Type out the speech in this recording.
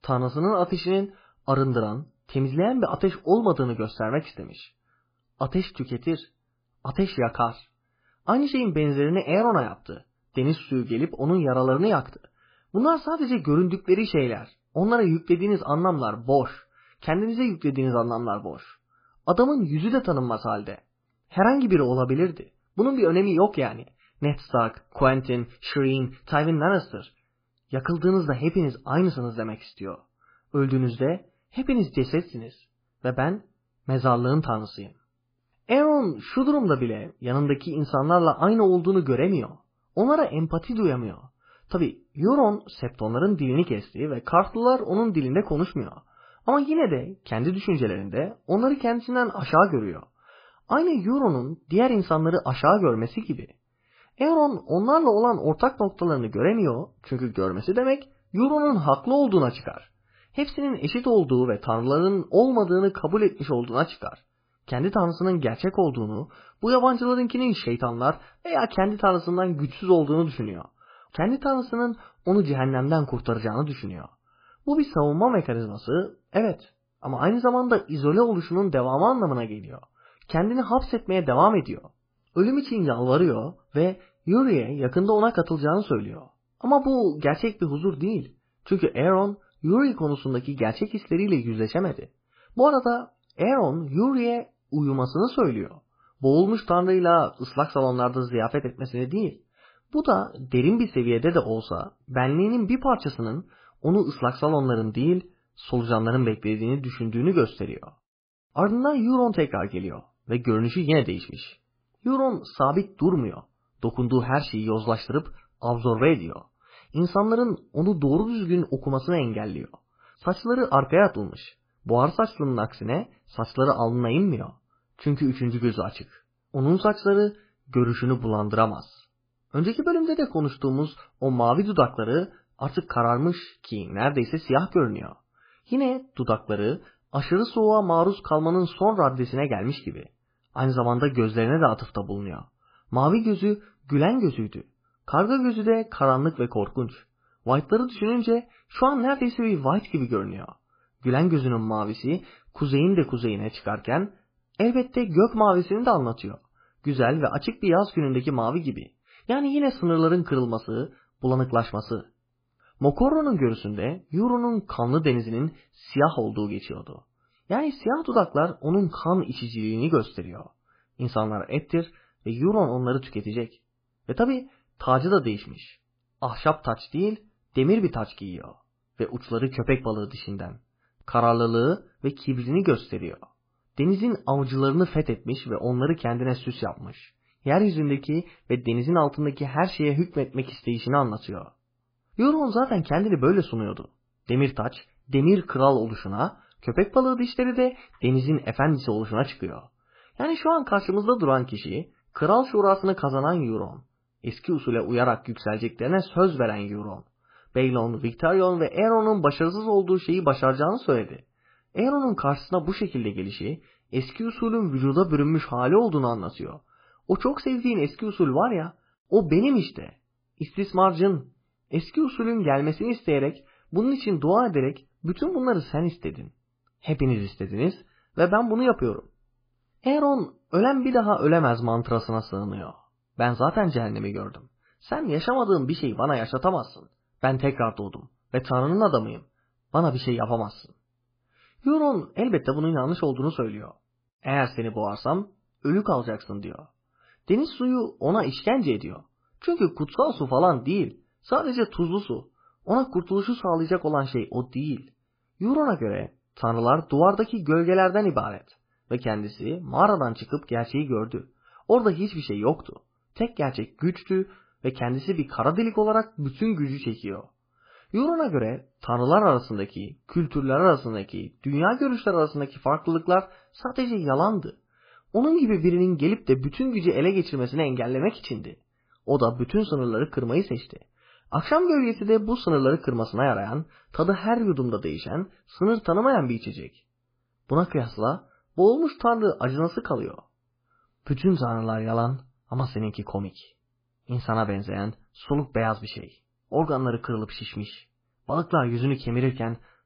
tanrısının ateşinin arındıran, temizleyen bir ateş olmadığını göstermek istemiş. Ateş tüketir, ateş yakar. Aynı şeyin benzerini Euron'a yaptı. Deniz suyu gelip onun yaralarını yaktı. Bunlar sadece göründükleri şeyler. Onlara yüklediğiniz anlamlar boş. Kendinize yüklediğiniz anlamlar boş. Adamın yüzü de tanınmaz halde. Herhangi biri olabilirdi. Bunun bir önemi yok yani. Ned Stark, Quentin, Shireen, Tywin Lannister. Yakıldığınızda hepiniz aynısınız demek istiyor. Öldüğünüzde hepiniz cesetsiniz. Ve ben mezarlığın tanrısıyım. Aaron şu durumda bile yanındaki insanlarla aynı olduğunu göremiyor. Onlara empati duyamıyor. Tabi Euron septonların dilini kesti ve kartlılar onun dilinde konuşmuyor. Ama yine de kendi düşüncelerinde onları kendisinden aşağı görüyor. Aynı Euron'un diğer insanları aşağı görmesi gibi. Euron onlarla olan ortak noktalarını göremiyor çünkü görmesi demek Euron'un haklı olduğuna çıkar. Hepsinin eşit olduğu ve tanrıların olmadığını kabul etmiş olduğuna çıkar. Kendi tanrısının gerçek olduğunu, bu yabancılarınkinin şeytanlar veya kendi tanrısından güçsüz olduğunu düşünüyor. Kendi tanrısının onu cehennemden kurtaracağını düşünüyor. Bu bir savunma mekanizması, evet. Ama aynı zamanda izole oluşunun devamı anlamına geliyor. Kendini hapsetmeye devam ediyor ölüm için yalvarıyor ve Yuri'ye yakında ona katılacağını söylüyor. Ama bu gerçek bir huzur değil. Çünkü Aaron Yuri konusundaki gerçek hisleriyle yüzleşemedi. Bu arada Aaron Yuri'ye uyumasını söylüyor. Boğulmuş tanrıyla ıslak salonlarda ziyafet etmesini değil. Bu da derin bir seviyede de olsa benliğinin bir parçasının onu ıslak salonların değil solucanların beklediğini düşündüğünü gösteriyor. Ardından Euron tekrar geliyor ve görünüşü yine değişmiş. Euron sabit durmuyor. Dokunduğu her şeyi yozlaştırıp absorbe ediyor. İnsanların onu doğru düzgün okumasını engelliyor. Saçları arkaya atılmış. Buhar saçlının aksine saçları alnına inmiyor. Çünkü üçüncü gözü açık. Onun saçları görüşünü bulandıramaz. Önceki bölümde de konuştuğumuz o mavi dudakları artık kararmış ki neredeyse siyah görünüyor. Yine dudakları aşırı soğuğa maruz kalmanın son raddesine gelmiş gibi aynı zamanda gözlerine de atıfta bulunuyor. Mavi gözü gülen gözüydü. Karga gözü de karanlık ve korkunç. White'ları düşününce şu an neredeyse bir White gibi görünüyor. Gülen gözünün mavisi kuzeyin de kuzeyine çıkarken elbette gök mavisini de anlatıyor. Güzel ve açık bir yaz günündeki mavi gibi. Yani yine sınırların kırılması, bulanıklaşması. Mokoro'nun görüsünde Yuru'nun kanlı denizinin siyah olduğu geçiyordu. Yani siyah dudaklar onun kan içiciliğini gösteriyor. İnsanlar ettir ve Euron onları tüketecek. Ve tabi tacı da değişmiş. Ahşap taç değil demir bir taç giyiyor. Ve uçları köpek balığı dişinden. Kararlılığı ve kibrini gösteriyor. Denizin avcılarını fethetmiş ve onları kendine süs yapmış. Yeryüzündeki ve denizin altındaki her şeye hükmetmek isteyişini anlatıyor. Euron zaten kendini böyle sunuyordu. Demir taç, demir kral oluşuna Köpek balığı dişleri de denizin efendisi oluşuna çıkıyor. Yani şu an karşımızda duran kişi kral şurasını kazanan Euron. Eski usule uyarak yükseleceklerine söz veren Euron. Beylon, Victarion ve Aeron'un başarısız olduğu şeyi başaracağını söyledi. Aeron'un karşısına bu şekilde gelişi eski usulün vücuda bürünmüş hali olduğunu anlatıyor. O çok sevdiğin eski usul var ya o benim işte. İstismarcın. Eski usulün gelmesini isteyerek bunun için dua ederek bütün bunları sen istedin hepiniz istediniz ve ben bunu yapıyorum. Eron ölen bir daha ölemez mantrasına sığınıyor. Ben zaten cehennemi gördüm. Sen yaşamadığın bir şeyi bana yaşatamazsın. Ben tekrar doğdum ve Tanrı'nın adamıyım. Bana bir şey yapamazsın. Euron elbette bunun yanlış olduğunu söylüyor. Eğer seni boğarsam ölü kalacaksın diyor. Deniz suyu ona işkence ediyor. Çünkü kutsal su falan değil. Sadece tuzlu su. Ona kurtuluşu sağlayacak olan şey o değil. Euron'a göre Tanrılar duvardaki gölgelerden ibaret. Ve kendisi mağaradan çıkıp gerçeği gördü. Orada hiçbir şey yoktu. Tek gerçek güçtü ve kendisi bir kara delik olarak bütün gücü çekiyor. Yuran'a göre tanrılar arasındaki, kültürler arasındaki, dünya görüşler arasındaki farklılıklar sadece yalandı. Onun gibi birinin gelip de bütün gücü ele geçirmesini engellemek içindi. O da bütün sınırları kırmayı seçti. Akşam gölgesi de bu sınırları kırmasına yarayan, tadı her yudumda değişen, sınır tanımayan bir içecek. Buna kıyasla boğulmuş tanrı acınası kalıyor. Bütün tanrılar yalan ama seninki komik. İnsana benzeyen soluk beyaz bir şey. Organları kırılıp şişmiş. Balıklar yüzünü kemirirken